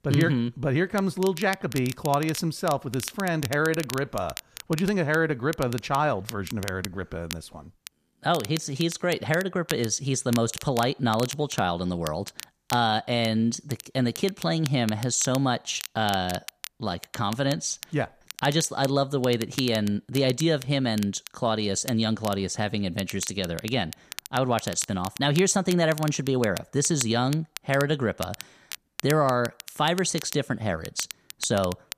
but here, mm-hmm. but here comes little Jacobi Claudius himself with his friend Herod Agrippa. What do you think of Herod Agrippa, the child version of Herod Agrippa in this one? Oh, he's he's great. Herod Agrippa is he's the most polite, knowledgeable child in the world, uh, and the and the kid playing him has so much uh, like confidence. Yeah, I just I love the way that he and the idea of him and Claudius and young Claudius having adventures together again. I would watch that spin off. Now, here's something that everyone should be aware of. This is young Herod Agrippa. There are five or six different Herods, so